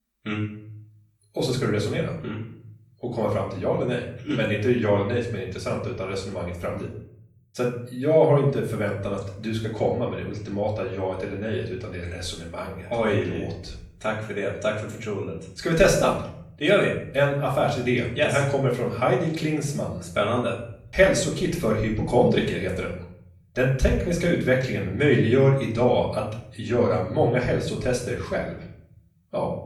Mm. Och så ska du resonera mm. och komma fram till ja eller nej. Mm. Men det är inte det ja eller nej som är intressant utan resonemanget fram dit. Så att jag har inte förväntan att du ska komma med det ultimata ja eller nej utan det är resonemanget. Oj, vi åt. Tack för det. Tack för förtroendet. Ska vi testa? Det gör vi. En affärsidé. Yes. Den här kommer från Heidi Klingsman. Hälsokit för hypokondriker heter den. Den tekniska utvecklingen möjliggör idag att göra många hälsotester själv. Ja,